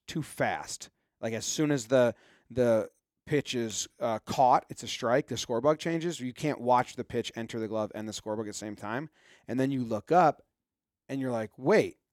too fast, like as soon as the the pitch is uh, caught, it's a strike, the scorebug changes. You can't watch the pitch enter the glove and the scorebug at the same time. And then you look up and you're like, wait,